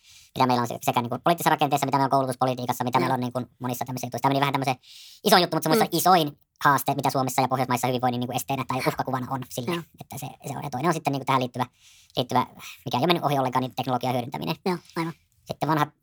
mitä meillä on sekä niin poliittisessa rakenteessa, mitä meillä on koulutuspolitiikassa, mitä mm. meillä on niin monissa tämmöisissä jutuissa. Tämä meni vähän tämmöiseen isoon juttu mutta se on mm. isoin haaste, mitä Suomessa ja Pohjoismaissa hyvinvoinnin niin esteenä tai uhkakuvana on silleen, mm. että se, se on. Ja toinen on sitten niin tähän liittyvä liittyvä, mikä ei ole mennyt ohi ollenkaan, niin teknologia hyödyntäminen. Joo, aivan. Sitten vanhat,